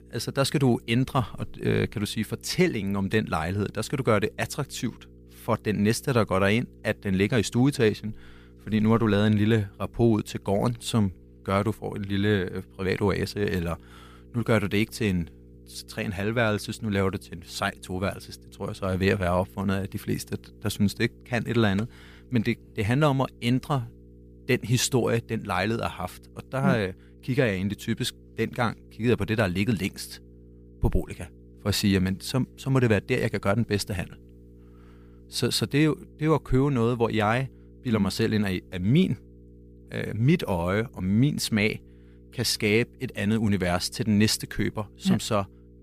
altså der skal du ændre, og, øh, kan du sige, fortællingen om den lejlighed. Der skal du gøre det attraktivt for den næste, der går der ind, at den ligger i stueetagen, fordi nu har du lavet en lille rapport ud til gården, som gør, at du får en lille privat oase, eller nu gør du det ikke til en tre en nu laver du det til en sej 2-værelses. Det tror jeg så er ved at være opfundet af de fleste, der, der synes, det ikke kan et eller andet. Men det, det handler om at ændre den historie, den lejlighed har haft, og der øh, kigger jeg egentlig typisk dengang, kigger jeg på det, der er ligget længst på Bolika, for at sige, jamen, så, så må det være der, jeg kan gøre den bedste handel. Så, så det, er jo, det er jo at købe noget, hvor jeg bilder mig selv ind, at min, øh, mit øje og min smag kan skabe et andet univers til den næste køber, som ja. så